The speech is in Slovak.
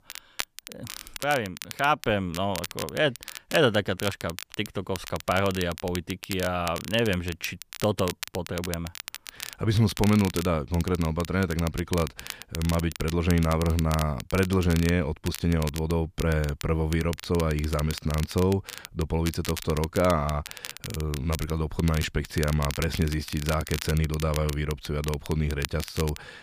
Pravím, chápem, no, ako, je, je to taká troška tiktokovská paródia politiky a neviem, že či toto potrebujeme. Aby som spomenul teda konkrétne opatrenia, tak napríklad má byť predložený návrh na predloženie odpustenia odvodov pre prvovýrobcov a ich zamestnancov do polovice tohto roka a napríklad obchodná inšpekcia má presne zistiť, za aké ceny dodávajú výrobcovia do obchodných reťazcov